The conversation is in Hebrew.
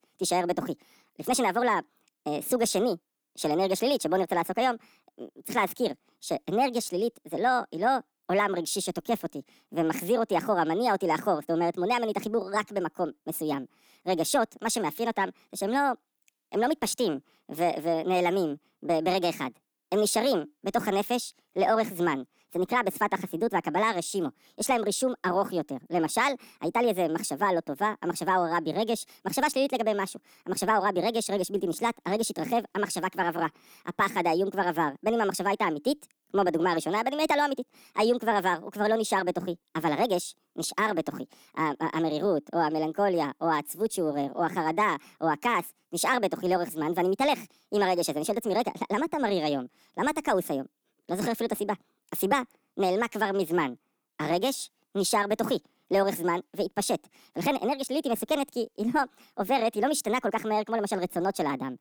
תישאר בתוכי. לפני שנעבור ל... סוג השני של אנרגיה שלילית, שבו נרצה לעסוק היום, צריך להזכיר שאנרגיה שלילית זה לא, היא לא עולם רגשי שתוקף אותי ומחזיר אותי אחורה, מניע אותי לאחור, זאת אומרת, מונע מניע את החיבור רק במקום מסוים. רגשות, מה שמאפיין אותם זה שהם לא, הם לא מתפשטים ו, ונעלמים ברגע אחד, הם נשארים בתוך הנפש. לאורך זמן. זה נקרא בשפת החסידות והקבלה רשימו. יש להם רישום ארוך יותר. למשל, הייתה לי איזו מחשבה לא טובה, המחשבה הוראה בי רגש, מחשבה שלילית לגבי משהו. המחשבה הוראה בי רגש, רגש בלתי נשלט, הרגש התרחב, המחשבה כבר עברה. הפחד, האיום כבר עבר. בין אם המחשבה הייתה אמיתית, כמו בדוגמה הראשונה, בין אם היא הייתה לא אמיתית. האיום כבר עבר, הוא כבר לא נשאר בתוכי, אבל הרגש... נשאר בתוכי. המרירות, או המלנכוליה, או העצבות שהוא עורר, או החרדה, או הכעס, נשאר בתוכי לאורך זמן, ואני מתהלך עם הרגש הזה. אני שואל את עצמי, רגע, למה אתה מריר היום? למה אתה כעוס היום? לא זוכר אפילו את הסיבה. הסיבה נעלמה כבר מזמן. הרגש נשאר בתוכי לאורך זמן והתפשט. ולכן אנרגיה שלילית היא מסוכנת, כי היא לא... עוברת, היא לא משתנה כל כך מהר כמו למשל רצונות של האדם.